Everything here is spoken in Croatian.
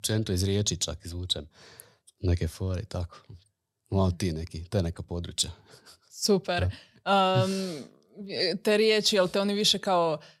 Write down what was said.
često iz riječi čak izvučem neke fori i tako, malo ti neki, te neka područja. Super. Um, te riječi, ali te oni više kao